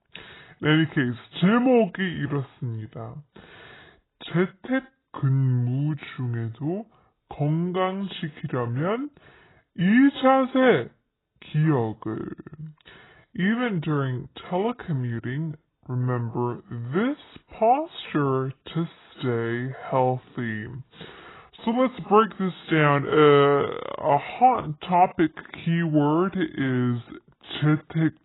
In any case, 제목이 이렇습니다. 재택근무 중에도 자세, Even during telecommuting, remember this posture to stay healthy. So let's break this down. Uh, a hot topic keyword is